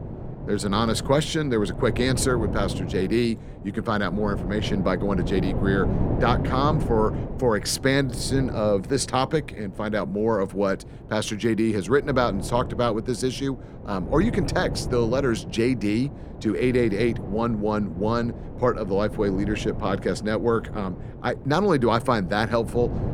There's an honest question. There was a quick answer with Pastor JD. You can find out more information by going to jdgreer.com for for expansion of this topic and find out more of what Pastor JD has written about and talked about with this issue. Um, or you can text the letters JD to 888 part of the Lifeway Leadership Podcast Network. Um, I Not only do I find that helpful,